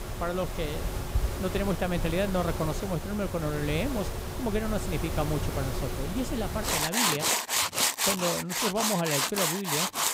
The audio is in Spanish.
para los que no tenemos esta mentalidad, no reconocemos este número, cuando lo leemos, como que no nos significa mucho para nosotros. Y esa es la parte de la Biblia. Cuando nosotros vamos a la lectura de la Biblia,